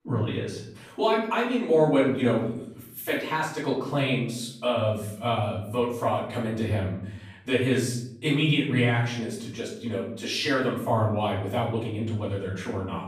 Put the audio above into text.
really is. Well, I'm, I mean more when you know fantastical claims of uh, vote fraud come into him that his. Immediate reaction is to just you know to share them far and wide without looking into whether they're true or not.